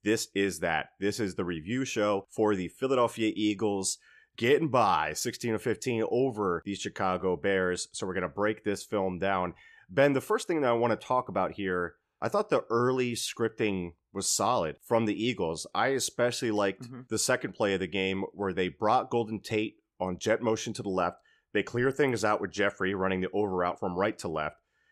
This is that. This is the review show for the Philadelphia Eagles getting by 16 or 15 over the Chicago Bears. So we're going to break this film down. Ben, the first thing that I want to talk about here, I thought the early scripting was solid from the Eagles. I especially liked mm-hmm. the second play of the game where they brought Golden Tate on jet motion to the left. They clear things out with Jeffrey running the over route from right to left.